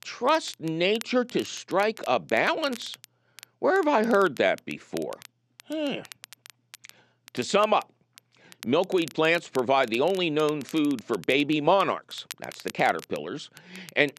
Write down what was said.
trust nature to strike a balance? Where have I heard that before? Hmm. To sum up, Milkweed plants provide the only known food for baby monarchs, that's the caterpillars, and